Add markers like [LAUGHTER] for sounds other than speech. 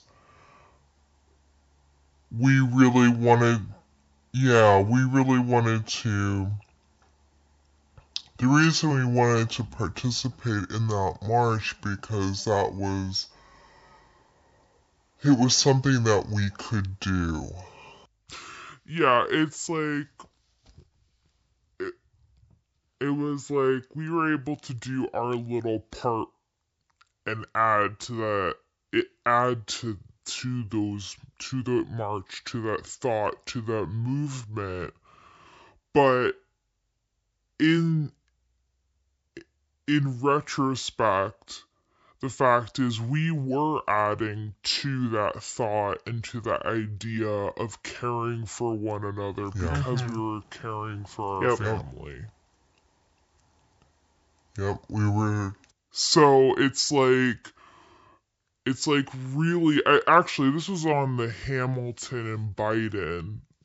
we really wanted yeah we really wanted to the reason we wanted to participate in that march because that was it was something that we could do yeah, it's like it, it was like we were able to do our little part and add to that it add to to those to the march to that thought to that movement. But in in retrospect, the fact is we were adding to that thought and to the idea of caring for one another yeah. because [LAUGHS] we were caring for our yep. family. Yep, we were. So, it's like It's like really, actually, this was on the Hamilton and Biden.